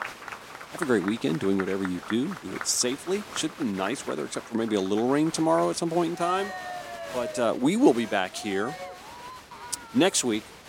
Have a great weekend doing whatever you do. Do it safely. Should be nice weather, except for maybe a little rain tomorrow at some point in time. But uh, we will be back here next week.